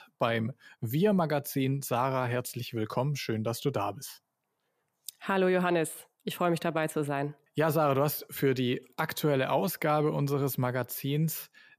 beim Wir-Magazin. Sarah, herzlich willkommen, schön, dass du da bist. Hallo Johannes, ich freue mich dabei zu sein. Ja, Sarah, du hast für die aktuelle Ausgabe unseres Magazins